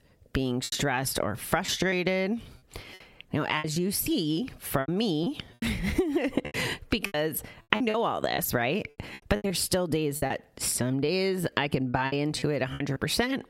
being stressed or frustrated you know as you see from me because i know all this right but there's still days that some days i can buy into it 100%